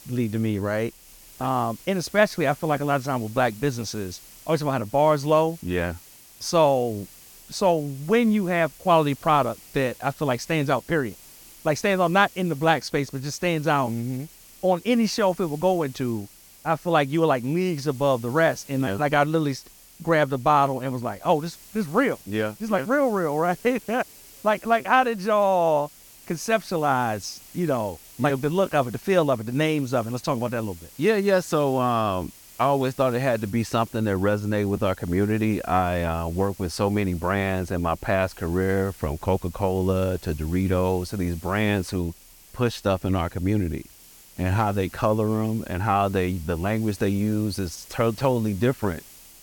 to me, mm-hmm. right? Um, and especially, I feel like a lot of times with black businesses, I always talk about how the bar is low. Yeah. So, so when you have quality product that I feel like stands out, period. Mm-hmm. Like stands out not in the black space, but just stands out mm-hmm. on any shelf it will go into, I feel like you are like leagues above the rest. And yeah. I, like I literally grabbed a bottle and was like, oh, this is real. Yeah. This yeah. like real, real, right? Yeah. Yeah. Yeah. Yeah. like, yeah. like how did y'all... Conceptualize, you know, like the look of it, the feel of it, the names of it. Let's talk about that a little bit. Yeah, yeah. So um, I always thought it had to be something that resonated with our community. I uh, work with so many brands in my past career, from Coca Cola to Doritos to so these brands who push stuff in our community and how they color them and how they, the language they use is t- totally different